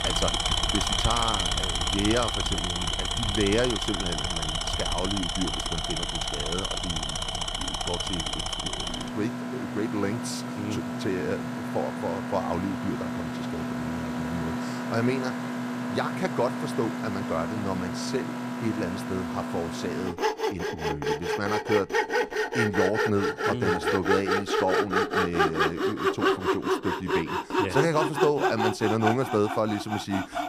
altså, hvis vi tager uh, jæger for eksempel, jamen, altså, de lærer jo simpelthen, at man skal aflive dyr, hvis man finder dem skade, og de, de går til uh, great, uh, great lengths hmm. t- til, uh, for, for, for at aflive dyr, der er kommet til skade på den ene eller den anden måde. Og jeg mener, jeg kan godt forstå, at man gør det, når man selv et eller andet sted har forårsaget en ulykke. Hvis man har kørt en jord ned, og mm-hmm. den er stukket af ind i skoven med to funktionsdygtige ben, yeah. så kan jeg godt forstå, at man sender nogen afsted for ligesom at sige,